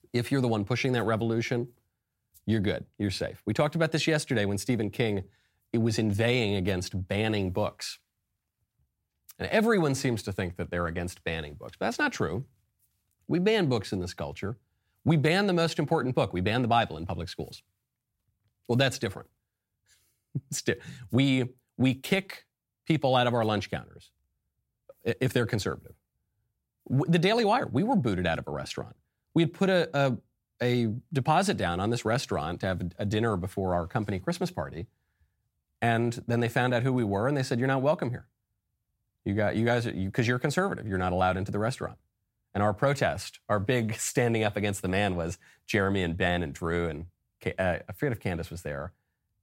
If you're the one pushing that revolution, you're good. You're safe. We talked about this yesterday when Stephen King, it was inveighing against banning books, and everyone seems to think that they're against banning books. But that's not true. We ban books in this culture. We ban the most important book. We ban the Bible in public schools. Well, that's different. Di- we we kick people out of our lunch counters if they're conservative. The Daily Wire. We were booted out of a restaurant. We had put a. a a deposit down on this restaurant to have a dinner before our company christmas party and then they found out who we were and they said you're not welcome here you got you guys because you, you're conservative you're not allowed into the restaurant and our protest our big standing up against the man was jeremy and ben and drew and uh, i forget if candace was there